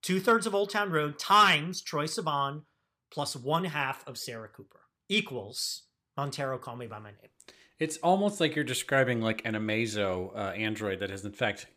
two thirds of Old Town Road times Troy Saban. Plus one half of Sarah Cooper equals Montero. Call me by my name. It's almost like you're describing like an Amazo uh, android that has, in fact,